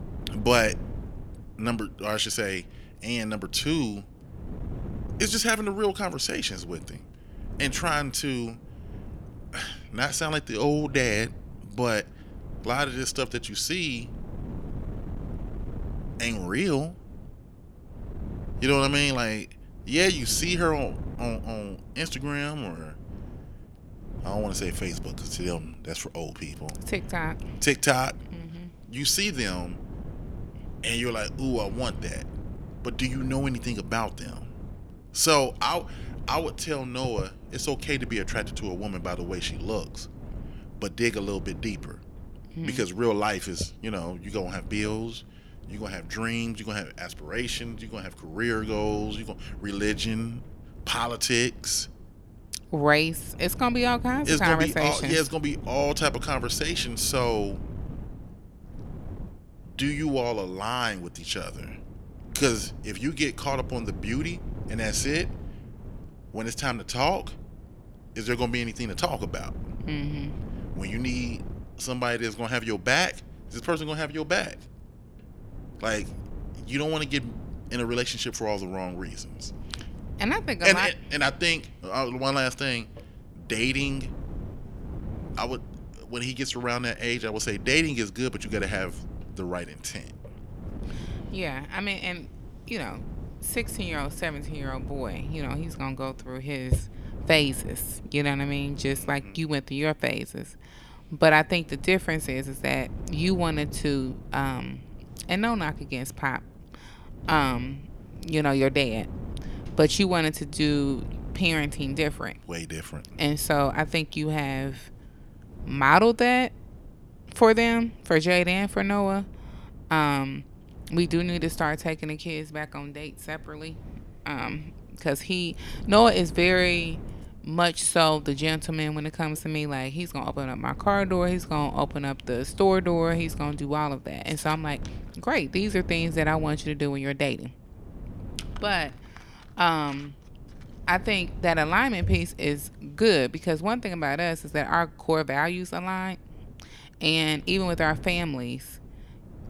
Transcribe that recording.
But number, or I should say, and number two, is just having the real conversations with him. And trying to not sound like the old dad, but a lot of this stuff that you see ain't real. You know what I mean? Like, yeah, you see her on. On, on instagram or i don't want to say facebook because to them that's for old people tiktok tiktok mm-hmm. you see them and you're like ooh, i want that but do you know anything about them so I'll, i would tell noah it's okay to be attracted to a woman by the way she looks but dig a little bit deeper mm-hmm. because real life is you know you're going to have bills you're going to have dreams you're going to have aspirations you're going to have career goals you're going religion politics race it's gonna be all kinds it's of conversations all, yeah it's gonna be all type of conversations so do you all align with each other because if you get caught up on the beauty and that's it when it's time to talk is there gonna be anything to talk about mm-hmm. when you need somebody that's gonna have your back is this person gonna have your back like you don't want to get in a relationship for all the wrong reasons and i think, a and, lot- and, and I think uh, one last thing dating i would when he gets around that age i would say dating is good but you got to have the right intent yeah i mean and you know 16 year old 17 year old boy you know he's gonna go through his phases you know what i mean just mm-hmm. like you went through your phases but i think the difference is is that you wanted to um, and no knock against pop um, you know your dad but you wanted to do parenting different, way different, and so I think you have modeled that for them, for Jade and for Noah. Um, we do need to start taking the kids back on dates separately, because um, he Noah is very much so the gentleman when it comes to me. Like he's gonna open up my car door, he's gonna open up the store door, he's gonna do all of that, and so I'm like, great. These are things that I want you to do when you're dating, but. Um, I think that alignment piece is good because one thing about us is that our core values align. and even with our families,